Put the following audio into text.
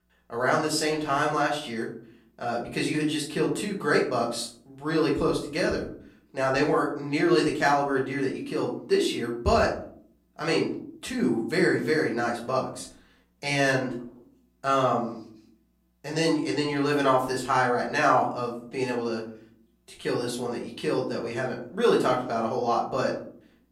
around the same time last year. Uh, because you had just killed two great bucks really close together, now they weren't nearly the caliber of deer that you killed this year, but I mean two very, very nice bucks and um and then and then you're living off this high right now of being able to to kill this one that you killed that we haven't really talked about a whole lot but